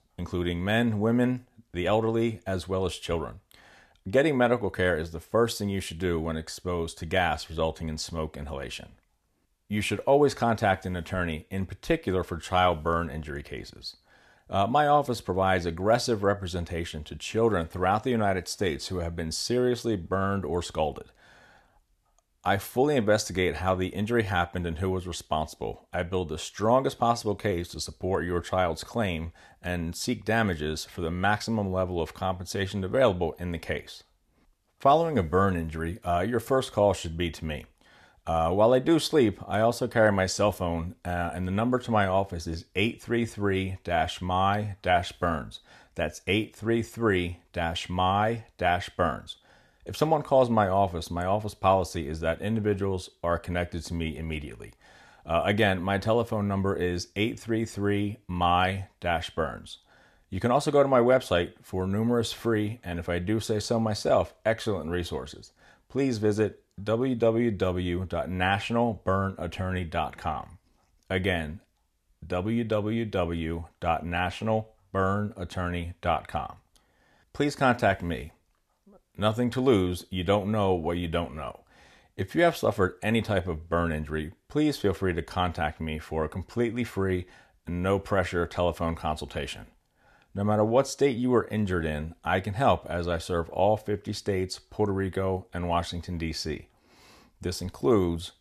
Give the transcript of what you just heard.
including men, women, the elderly, as well as children. Getting medical care is the first thing you should do when exposed to gas resulting in smoke inhalation. You should always contact an attorney, in particular for child burn injury cases. Uh, my office provides aggressive representation to children throughout the United States who have been seriously burned or scalded. I fully investigate how the injury happened and who was responsible. I build the strongest possible case to support your child's claim and seek damages for the maximum level of compensation available in the case. Following a burn injury, uh, your first call should be to me. Uh, while I do sleep, I also carry my cell phone, uh, and the number to my office is 833 my burns. That's 833 my burns. If someone calls my office, my office policy is that individuals are connected to me immediately. Uh, again, my telephone number is 833 my burns. You can also go to my website for numerous free and, if I do say so myself, excellent resources. Please visit www.nationalburnattorney.com. Again, www.nationalburnattorney.com. Please contact me. Nothing to lose, you don't know what you don't know. If you have suffered any type of burn injury, please feel free to contact me for a completely free, no pressure telephone consultation. No matter what state you are injured in, I can help as I serve all 50 states Puerto Rico and Washington, D.C. This includes